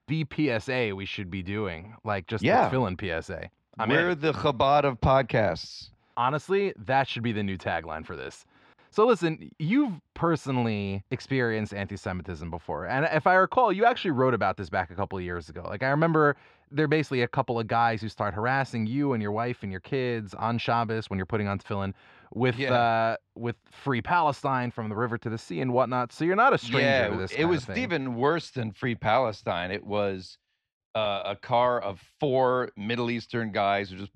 the PSA we should be doing, like just yeah. the tefillin PSA. I mean, We're the Chabad of podcasts. Honestly, that should be the new tagline for this. So, listen, you've personally experienced anti Semitism before. And if I recall, you actually wrote about this back a couple of years ago. Like, I remember there are basically a couple of guys who start harassing you and your wife and your kids on Shabbos when you're putting on tefillin with yeah. uh, with Free Palestine from the River to the Sea and whatnot. So, you're not a stranger yeah, to this. Yeah, it was of thing. even worse than Free Palestine. It was uh, a car of four Middle Eastern guys who just